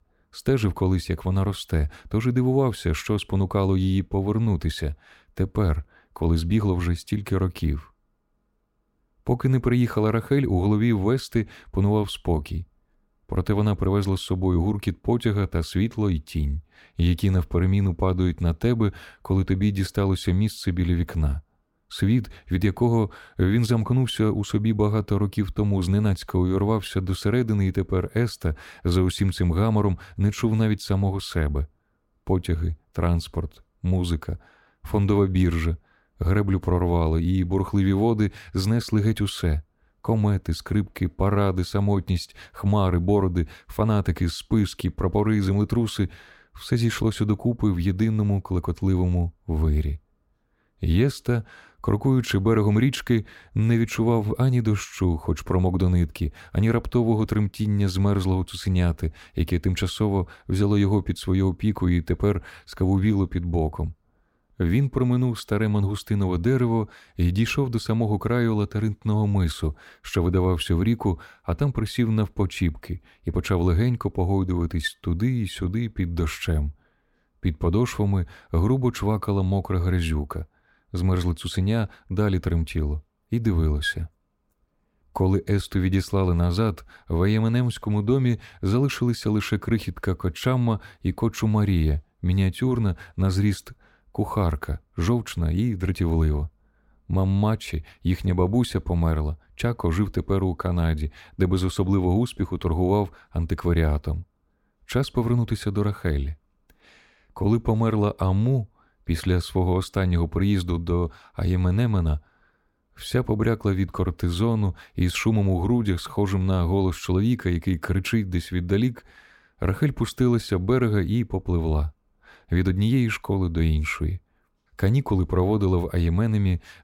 стежив колись, як вона росте, тож і дивувався, що спонукало її повернутися. Тепер, коли збігло вже стільки років. Поки не приїхала Рахель, у голові вести панував спокій. Проте вона привезла з собою гуркіт потяга та світло й тінь, які навпереміну падають на тебе, коли тобі дісталося місце біля вікна, світ, від якого він замкнувся у собі багато років тому, зненацька увірвався середини, і тепер Еста за усім цим гамором не чув навіть самого себе, потяги, транспорт, музика. Фондова біржа, греблю прорвало, і бурхливі води знесли геть усе комети, скрипки, паради, самотність, хмари, бороди, фанатики, списки, прапори, землетруси. все зійшлося докупи в єдиному клекотливому вирі. Єста, крокуючи берегом річки, не відчував ані дощу, хоч промок до нитки, ані раптового тремтіння змерзлого цусиняти, яке тимчасово взяло його під свою опіку і тепер скавувіло під боком. Він проминув старе мангустинове дерево і дійшов до самого краю латаринтного мису, що видавався в ріку, а там присів навпочіпки і почав легенько погойдуватись туди й сюди під дощем. Під подошвами грубо чвакала мокра грязюка. Змерзли цусиня, далі тремтіло, і дивилося. Коли Есту відіслали назад, в Аєменемському домі залишилися лише крихітка кочама і кочу Марія, мініатюрна на зріст. Кухарка, жовчна і дратівлива. Маммачі, їхня бабуся померла. Чако жив тепер у Канаді, де без особливого успіху торгував антикваріатом. Час повернутися до Рахелі. Коли померла Аму після свого останнього приїзду до Аєменемена, вся побрякла від кортизону і з шумом у грудях, схожим на голос чоловіка, який кричить десь віддалік, Рахель пустилася берега і попливла. Від однієї школи до іншої. Канікули проводила в Аїменемі,